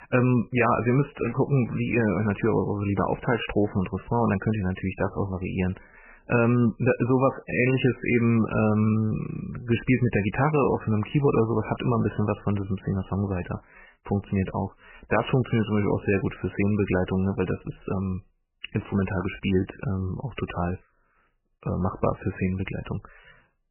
ja, also ihr müsst äh, gucken, wie ihr natürlich eure Lieder aufteilt: Strophe und Refrain. Und dann könnt ihr natürlich das auch variieren. Ähm, da, sowas Ähnliches eben ähm, gespielt mit der Gitarre, auf einem Keyboard oder sowas, hat immer ein bisschen was von diesem Singer-Songwriter. Funktioniert auch. Das funktioniert zum Beispiel auch sehr gut für Szenenbegleitung, ne, weil das ist ähm, instrumental gespielt, ähm, auch total. Machbar für Szenenbegleitung.